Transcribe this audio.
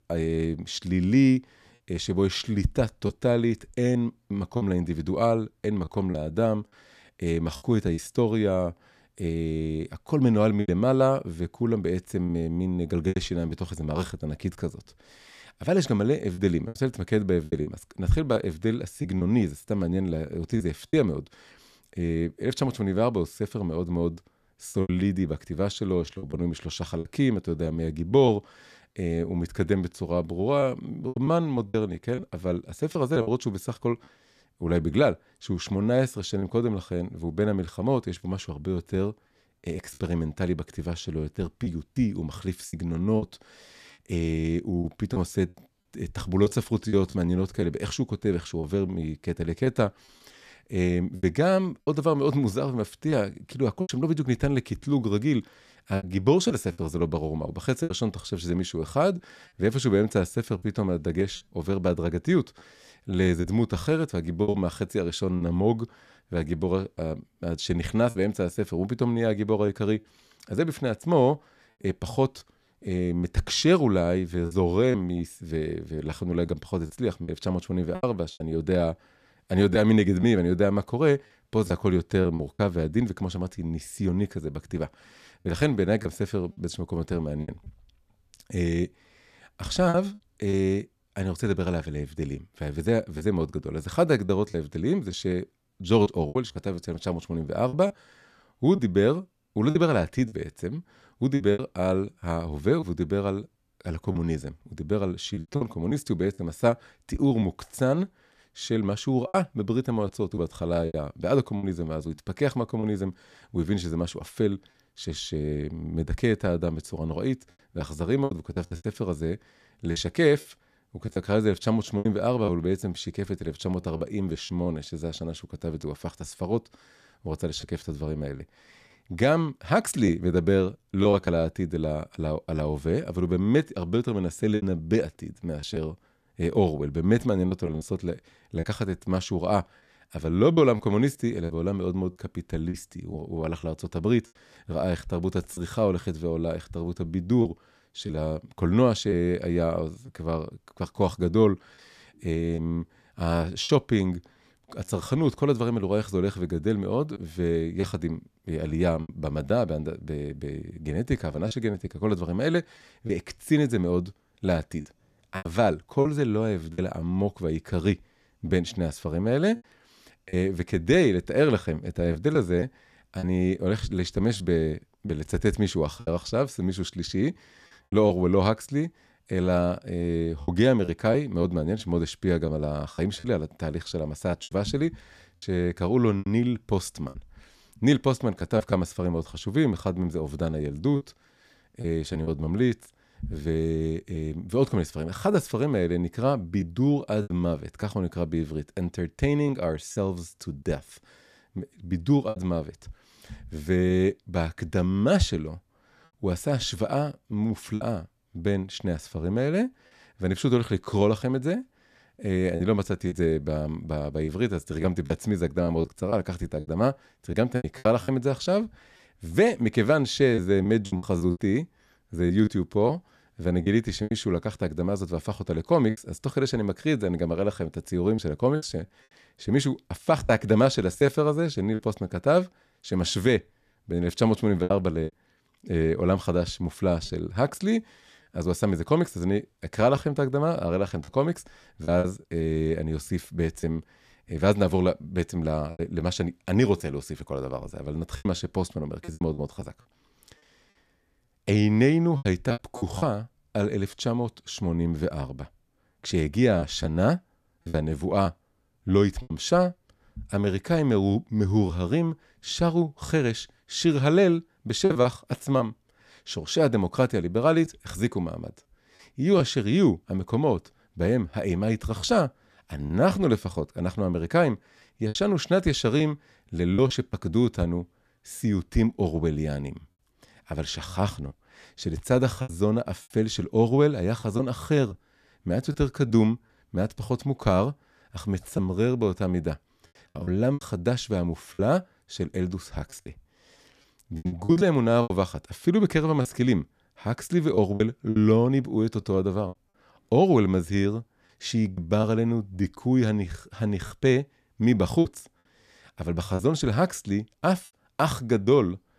שלילי, שבו יש שליטה טוטאלית, אין מקום לאינדיבידואל, אין מקום לאדם, מחקו את ההיסטוריה, הכל מנוהל מלמעלה, וכולם בעצם מין גלגלי שיניים בתוך איזו מערכת ענקית כזאת. אבל יש גם מלא הבדלים, אני רוצה להתמקד בהבדלים. אז נתחיל בהבדל הסגנוני, זה סתם מעניין לא... אותי, זה הפתיע מאוד. 1984 הוא ספר מאוד מאוד סולידי בכתיבה שלו, יש לו, בנוי משלושה חלקים, אתה יודע, מי הגיבור, הוא מתקדם בצורה ברורה, רומן מודרני, כן? אבל הספר הזה, למרות שהוא בסך הכל, אולי בגלל שהוא 18 שנים קודם לכן, והוא בין המלחמות, יש בו משהו הרבה יותר... אקספרימנטלי בכתיבה שלו, יותר פיוטי, הוא מחליף סגנונות, הוא פתאום עושה תחבולות ספרותיות מעניינות כאלה, ואיך שהוא כותב, איך שהוא עובר מקטע לקטע. וגם עוד דבר מאוד מוזר ומפתיע, כאילו הכל שם לא בדיוק ניתן לקטלוג רגיל, הגיבור של הספר זה לא ברור מהו, בחצי הראשון אתה חושב שזה מישהו אחד, ואיפשהו באמצע הספר פתאום הדגש עובר בהדרגתיות לאיזה דמות אחרת, והגיבור מהחצי הראשון נמוג. והגיבור שנכנס באמצע הספר, הוא פתאום נהיה הגיבור העיקרי. אז זה בפני עצמו פחות מתקשר אולי, וזורם, ולכן אולי גם פחות הצליח, מ-1984, שאני יודע, אני יודע מי נגד מי, ואני יודע מה קורה, פה זה הכל יותר מורכב ועדין, וכמו שאמרתי, ניסיוני כזה בכתיבה. ולכן בעיניי גם ספר באיזשהו מקום יותר מעניין. עכשיו, אני רוצה לדבר עליו ולהבדלים, וזה, וזה מאוד גדול. אז אחת ההגדרות להבדלים זה ש... ג'ורג' אורוול שכתב את שנת 1984, הוא דיבר, הוא לא דיבר על העתיד בעצם, הוא דיבר על ההווה והוא דיבר על, על הקומוניזם. הוא דיבר על שלטון קומוניסטי, הוא בעצם עשה תיאור מוקצן של מה שהוא ראה בברית המועצות. הוא בהתחלה היה בעד הקומוניזם ואז הוא התפכח מהקומוניזם, הוא הבין שזה משהו אפל שמדכא את האדם בצורה נוראית ואכזרי מאוד, וכתב את הספר הזה לשקף. הוא כתב, קרא לזה 1984, אבל הוא בעצם שיקף את 1948, שזה השנה שהוא כתב את זה, הוא הפך את הספרות, הוא רצה לשקף את הדברים האלה. גם הקסלי מדבר לא רק על העתיד, אלא על ההווה, אבל הוא באמת הרבה יותר מנסה לנבא עתיד מאשר אה, אורוול. באמת מעניין אותו לנסות לקחת את מה שהוא ראה, אבל לא בעולם קומוניסטי, אלא בעולם מאוד מאוד קפיטליסטי. הוא, הוא הלך לארצות הברית, ראה איך תרבות הצריכה הולכת ועולה, איך תרבות הבידור. של הקולנוע שהיה, אז כבר, כבר כוח גדול, 음, השופינג, הצרכנות, כל הדברים האלו, רואה איך זה הולך וגדל מאוד, ויחד עם עלייה במדע, באנד, בגנטיקה, הבנה של גנטיקה, כל הדברים האלה, והקצין את זה מאוד לעתיד. אבל כל זה לא ההבדל העמוק והעיקרי בין שני הספרים האלה, וכדי לתאר לכם את ההבדל הזה, אני הולך להשתמש בלצטט ב- מישהו אחר עכשיו, זה מישהו שלישי, לא אורוול, לא הקס אלא אה, הוגה אמריקאי מאוד מעניין, שמאוד השפיע גם על החיים שלי, על התהליך של המסע התשובה שלי, שקראו לו ניל פוסטמן. ניל פוסטמן כתב כמה ספרים מאוד חשובים, אחד מהם זה אובדן הילדות, אה, שאני מאוד ממליץ, ו, אה, ועוד כל מיני ספרים. אחד הספרים האלה נקרא בידור עד מוות, ככה הוא נקרא בעברית, Entertaining ourselves to death, בידור עד מוות. ובהקדמה שלו, הוא עשה השוואה מופלאה בין שני הספרים האלה, ואני פשוט הולך לקרוא לכם את זה. אני לא מצאתי את זה ב, ב, בעברית, אז תרגמתי בעצמי, זו הקדמה מאוד קצרה, לקחתי את ההקדמה, תרגמתי, אני אקרא לכם את זה עכשיו. ומכיוון שזה מדיום חזותי, זה יוטיוב פה, ואני גיליתי שמישהו לקח את ההקדמה הזאת והפך אותה לקומיקס, אז תוך כדי שאני מקריא את זה, אני גם אראה לכם את הציורים של הקומיקס, ש, שמישהו הפך את ההקדמה של הספר הזה, שניל פוסטמן כתב, שמשווה בין 1984 ל... Uh, עולם חדש מופלא של האקסלי, אז הוא עשה מזה קומיקס, אז אני אקרא לכם את ההקדמה, אראה לכם את הקומיקס, ואז uh, אני אוסיף בעצם, uh, ואז נעבור למה, בעצם למה שאני רוצה להוסיף לכל הדבר הזה, אבל נתחיל מה שפוסטמן אומר, כי זה מאוד מאוד חזק. עינינו הייתה פקוחה על 1984. כשהגיעה השנה, והנבואה לא התממשה, אמריקאים מהורהרים, שרו חרש, שיר הלל, בשבח עצמם. שורשי הדמוקרטיה הליברלית החזיקו מעמד. יהיו אשר יהיו, המקומות בהם האימה התרחשה, אנחנו לפחות, אנחנו האמריקאים, ישנו שנת ישרים ללא שפקדו אותנו סיוטים אורווליאנים. אבל שכחנו שלצד החזון האפל של אורוול היה חזון אחר, מעט יותר קדום, מעט פחות מוכר, אך מצמרר באותה מידה. העולם החדש והמופלא של אלדוס הקסלי. בניגוד לאמונה הרווחת, אפילו בקרב המשכילים, הקסלי ואורוול לא ניבאו את אותו הדבר. אורוול מזהיר שיגבר עלינו דיכוי הנכ... הנכפה מבחוץ. אבל בחזון של הקסלי, אף אח גדול